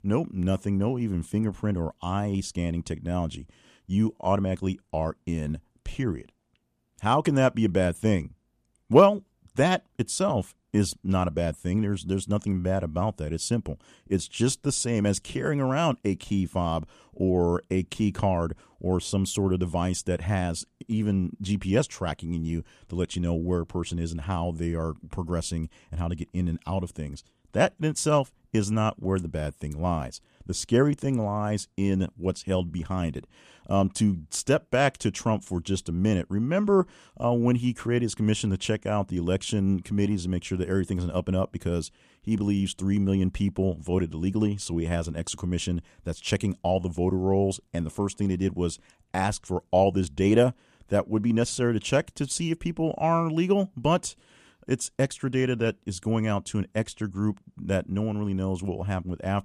Nope, nothing. No even fingerprint or eye scanning technology. You automatically are in. Period. How can that be a bad thing? Well, that itself is not a bad thing. There's there's nothing bad about that. It's simple. It's just the same as carrying around a key fob or a key card or some sort of device that has even GPS tracking in you to let you know where a person is and how they are progressing and how to get in and out of things. That in itself is not where the bad thing lies. The scary thing lies in what's held behind it. Um, to step back to Trump for just a minute, remember uh, when he created his commission to check out the election committees and make sure that everything's an up and up, because he believes 3 million people voted illegally, so he has an ex-commission that's checking all the voter rolls, and the first thing they did was ask for all this data that would be necessary to check to see if people are legal, but it's extra data that is going out to an extra group that no one really knows what will happen with